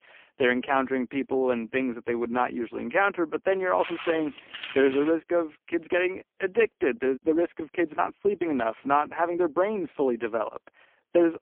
they're encountering people and things that they would not usually encounter, but then you're also saying there's a risk of kids getting addicted. There's the risk of kids not sleeping enough, not having their brains fully develop. There's